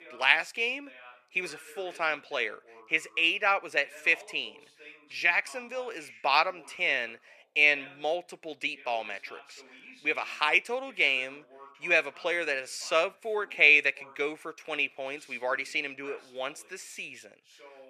last game he was a full-time player his a dot was at 15 jacksonville is bottom 10 in multiple deep ball metrics we have a high total game you have a player that has sub 4k that could go for 20 points we've already seen him do it once this season